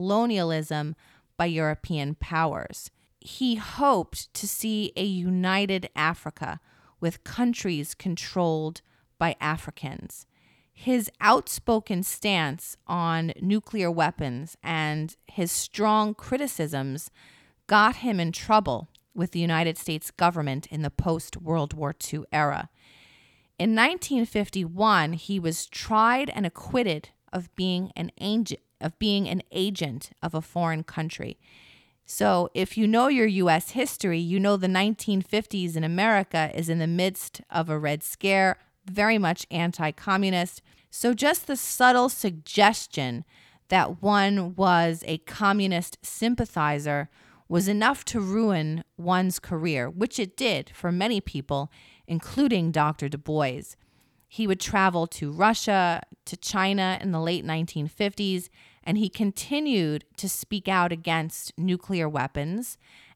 by European powers. He hoped to see a united Africa with countries controlled by Africans. His outspoken stance on nuclear weapons and his strong criticisms got him in trouble. With the United States government in the post World War II era. In 1951, he was tried and acquitted of being, an agent, of being an agent of a foreign country. So, if you know your US history, you know the 1950s in America is in the midst of a Red Scare, very much anti communist. So, just the subtle suggestion that one was a communist sympathizer. Was enough to ruin one's career, which it did for many people, including Dr. Du Bois. He would travel to Russia, to China in the late 1950s, and he continued to speak out against nuclear weapons